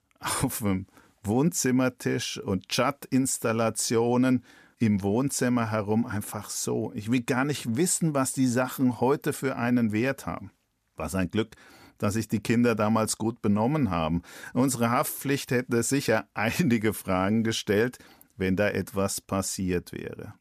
auf dem Wohnzimmertisch und chat installationen im Wohnzimmer herum, einfach so. Ich will gar nicht wissen, was die Sachen heute für einen Wert haben. Was ein Glück, dass sich die Kinder damals gut benommen haben. Unsere Haftpflicht hätte sicher einige Fragen gestellt, wenn da etwas passiert wäre.